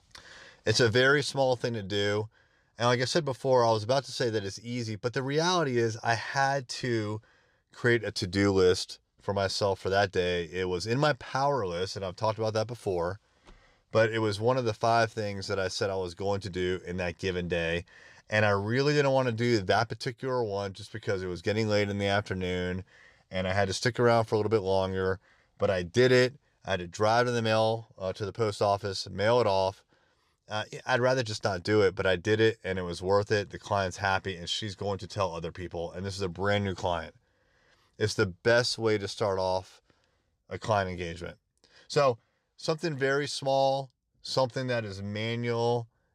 It's a very small thing to do. And like I said before, I was about to say that it's easy, but the reality is, I had to create a to do list for myself for that day. It was in my power list, and I've talked about that before but it was one of the five things that i said i was going to do in that given day and i really didn't want to do that particular one just because it was getting late in the afternoon and i had to stick around for a little bit longer but i did it i had to drive to the mail uh, to the post office mail it off uh, i'd rather just not do it but i did it and it was worth it the client's happy and she's going to tell other people and this is a brand new client it's the best way to start off a client engagement so Something very small, something that is manual.